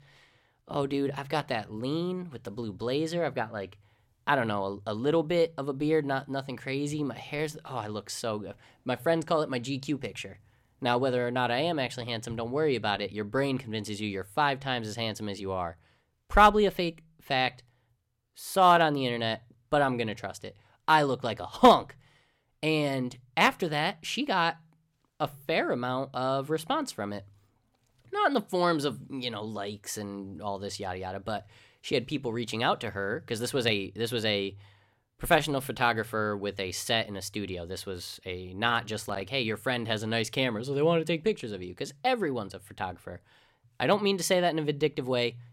oh, dude, I've got that lean with the blue blazer. I've got like, I don't know, a, a little bit of a beard, not nothing crazy. My hair's oh, I look so good. My friends call it my GQ picture. Now whether or not I am actually handsome, don't worry about it. Your brain convinces you you're 5 times as handsome as you are. Probably a fake fact saw it on the internet, but I'm going to trust it. I look like a hunk. And after that, she got a fair amount of response from it. Not in the forms of, you know, likes and all this yada yada, but she had people reaching out to her cuz this was a this was a professional photographer with a set in a studio. This was a not just like, hey, your friend has a nice camera, so they want to take pictures of you cuz everyone's a photographer. I don't mean to say that in a vindictive way.